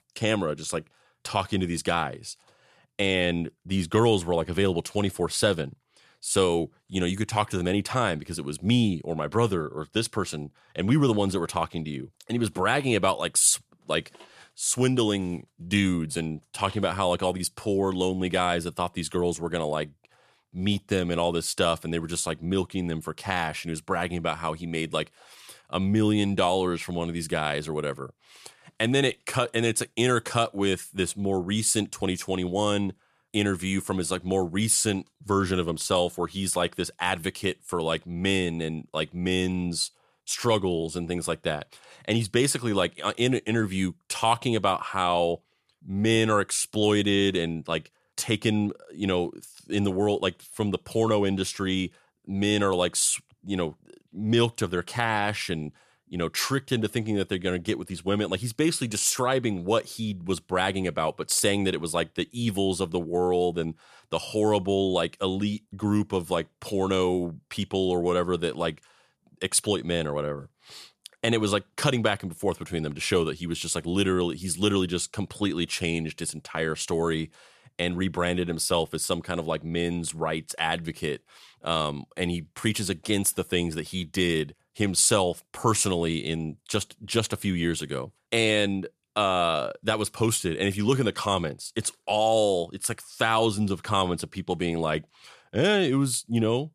camera just like talking to these guys and these girls were like available twenty four seven so you know you could talk to them anytime because it was me or my brother or this person and we were the ones that were talking to you and he was bragging about like sp- like. Swindling dudes and talking about how like all these poor, lonely guys that thought these girls were gonna like meet them and all this stuff, and they were just like milking them for cash and he was bragging about how he made like a million dollars from one of these guys or whatever and then it cut and it's an intercut with this more recent twenty twenty one interview from his like more recent version of himself, where he's like this advocate for like men and like men's. Struggles and things like that. And he's basically like in an interview talking about how men are exploited and like taken, you know, in the world, like from the porno industry. Men are like, you know, milked of their cash and, you know, tricked into thinking that they're going to get with these women. Like he's basically describing what he was bragging about, but saying that it was like the evils of the world and the horrible, like, elite group of like porno people or whatever that, like, exploit men or whatever. And it was like cutting back and forth between them to show that he was just like literally he's literally just completely changed his entire story and rebranded himself as some kind of like men's rights advocate. Um and he preaches against the things that he did himself personally in just just a few years ago. And uh that was posted. And if you look in the comments, it's all it's like thousands of comments of people being like, eh, it was, you know,